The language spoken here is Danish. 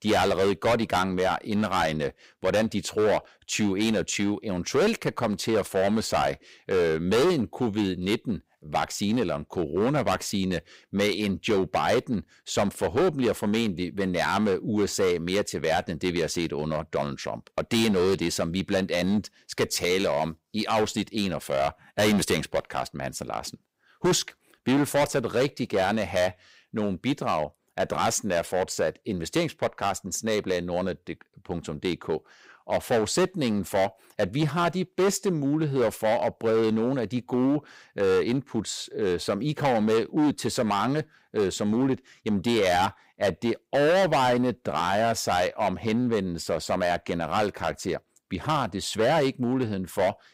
de er allerede godt i gang med at indregne, hvordan de tror 2021 eventuelt kan komme til at forme sig øh, med en covid-19 vaccine eller en coronavaccine med en Joe Biden, som forhåbentlig og formentlig vil nærme USA mere til verden, end det vi har set under Donald Trump. Og det er noget af det, som vi blandt andet skal tale om i afsnit 41 af investeringspodcasten med Hans og Larsen. Husk, vi vil fortsat rigtig gerne have nogle bidrag. Adressen er fortsat investeringspodcasten snabla.nordnet.dk Og forudsætningen for, at vi har de bedste muligheder for at brede nogle af de gode uh, inputs, uh, som I kommer med, ud til så mange uh, som muligt, jamen det er, at det overvejende drejer sig om henvendelser, som er generelt karakter. Vi har desværre ikke muligheden for